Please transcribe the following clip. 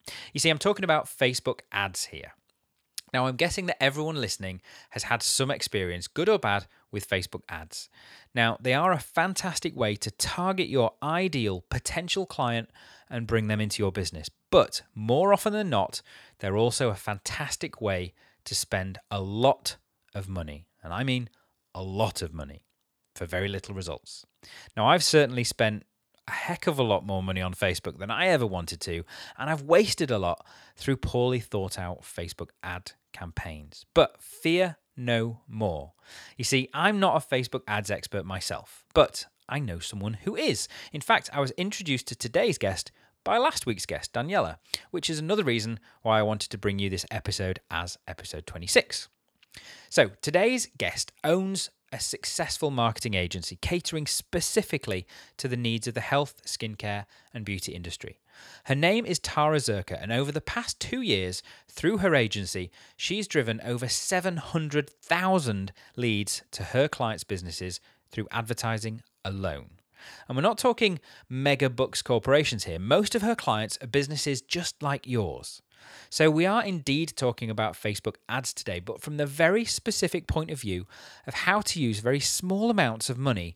you see i'm talking about facebook ads here now i'm guessing that everyone listening has had some experience good or bad with facebook ads now they are a fantastic way to target your ideal potential client and bring them into your business but more often than not they're also a fantastic way to spend a lot of money and I mean a lot of money for very little results. Now, I've certainly spent a heck of a lot more money on Facebook than I ever wanted to. And I've wasted a lot through poorly thought out Facebook ad campaigns. But fear no more. You see, I'm not a Facebook ads expert myself, but I know someone who is. In fact, I was introduced to today's guest by last week's guest, Daniela, which is another reason why I wanted to bring you this episode as episode 26 so today's guest owns a successful marketing agency catering specifically to the needs of the health skincare and beauty industry her name is tara zurka and over the past two years through her agency she's driven over 700000 leads to her clients businesses through advertising alone and we're not talking mega books corporations here most of her clients are businesses just like yours so we are indeed talking about Facebook ads today, but from the very specific point of view of how to use very small amounts of money